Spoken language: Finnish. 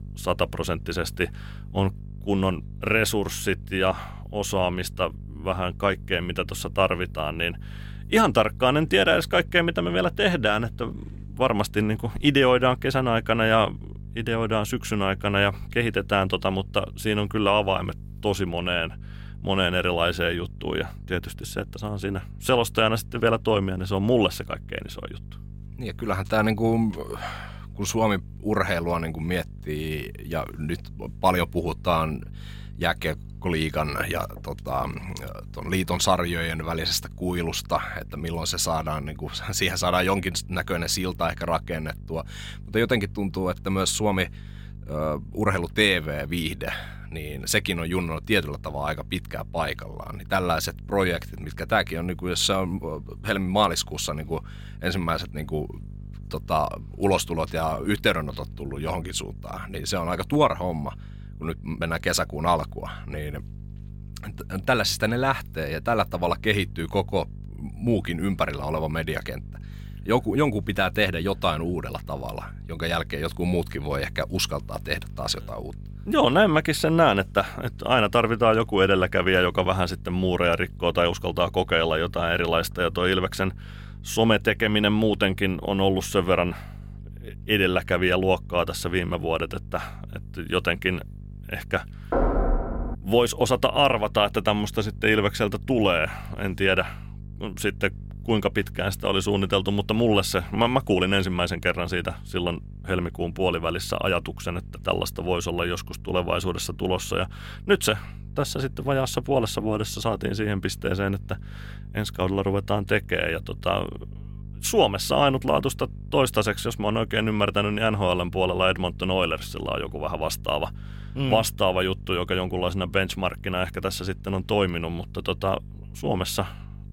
sataprosenttisesti. On kunnon resurssit ja osaamista vähän kaikkeen, mitä tuossa tarvitaan, niin Ihan tarkkaan, en tiedä edes kaikkea, mitä me vielä tehdään, että varmasti niin kuin ideoidaan kesän aikana ja ideoidaan syksyn aikana ja kehitetään, tota, mutta siinä on kyllä avaimet tosi moneen, moneen erilaiseen juttuun ja tietysti se, että saan siinä selostajana sitten vielä toimia, niin se on mulle se kaikkein iso juttu. Niin ja kyllähän tämä, niin kuin, kun Suomi urheilua niin kuin miettii ja nyt paljon puhutaan jäkekulmasta, liikan ja tota, liiton sarjojen välisestä kuilusta, että milloin se saadaan, niinku, siihen saadaan jonkin näköinen silta ehkä rakennettua. Mutta jotenkin tuntuu, että myös Suomi Urheilu TV-viihde, niin sekin on junnannut tietyllä tavalla aika pitkään paikallaan. Niin tällaiset projektit, mitkä tämäkin on, niinku, jossa on helmin maaliskuussa niinku, ensimmäiset niinku, tota, ulostulot ja yhteydenotot tullut johonkin suuntaan, niin se on aika tuora homma kun nyt mennään kesäkuun alkua, niin tällaisista siis ne lähtee ja tällä tavalla kehittyy koko muukin ympärillä oleva mediakenttä. Joku, jonkun pitää tehdä jotain uudella tavalla, jonka jälkeen jotkut muutkin voi ehkä uskaltaa tehdä taas jotain uutta. Joo, näin mäkin sen näen, että, että, aina tarvitaan joku edelläkävijä, joka vähän sitten muureja rikkoo tai uskaltaa kokeilla jotain erilaista. Ja tuo Ilveksen sometekeminen muutenkin on ollut sen verran edelläkävijä luokkaa tässä viime vuodet, että, että jotenkin ehkä voisi osata arvata, että tämmöistä sitten Ilvekseltä tulee. En tiedä sitten kuinka pitkään sitä oli suunniteltu, mutta mulle se, mä, mä kuulin ensimmäisen kerran siitä silloin helmikuun puolivälissä ajatuksen, että tällaista voisi olla joskus tulevaisuudessa tulossa ja nyt se tässä sitten vajaassa puolessa vuodessa saatiin siihen pisteeseen, että ensi kaudella ruvetaan tekemään ja tota, Suomessa ainutlaatuista toistaiseksi, jos mä oon oikein ymmärtänyt, niin NHL puolella Edmonton Oilersilla on joku vähän vastaava, Vastaava juttu, joka jonkunlaisena benchmarkkina ehkä tässä sitten on toiminut, mutta tota, Suomessa